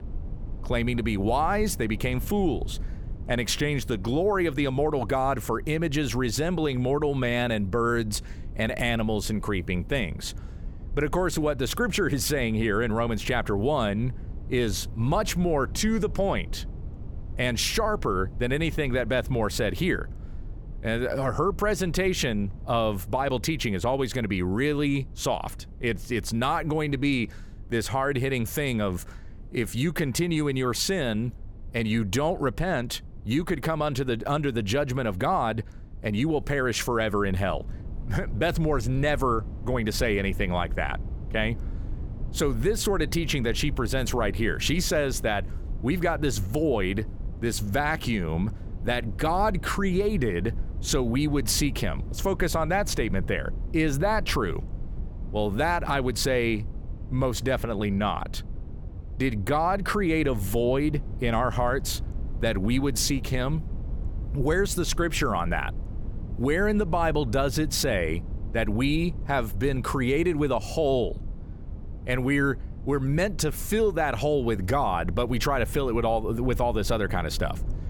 Claiming to be wise, they became fools and exchanged the glory of the immortal God for images resembling mortal man and birds and animals and creeping things. But of course, what the scripture is saying here in Romans chapter 1 is much more to the point and sharper than anything that Beth Moore said here and her presentation of bible teaching is always going to be really soft. It's it's not going to be this hard-hitting thing of if you continue in your sin and you don't repent, you could come unto the under the judgment of God and you will perish forever in hell. Beth Moore is never going to say anything like that, okay? So this sort of teaching that she presents right here. She says that we've got this void, this vacuum that God created so we would seek him. Let's focus on that statement there. Is that true? Well, that I would say most definitely not. Did God create a void in our hearts that we would seek him? Where's the scripture on that? Where in the Bible does it say that we have been created with a hole and we're, we're meant to fill that hole with God, but we try to fill it with all, with all this other kind of stuff?